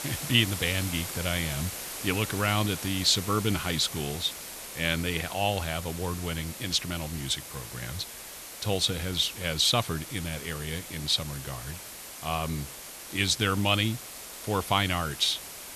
Being the band geek that I am, you look around at the suburban high schools and they all have award winning instrumental music programs. Tulsa has, has suffered in that area in some regard. Um, is there money for fine arts